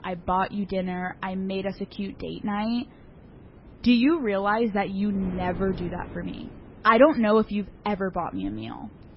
I bought you dinner. I made us a cute date night. Do you realize that you never do that for me? I don't know if you've ever bought me a meal.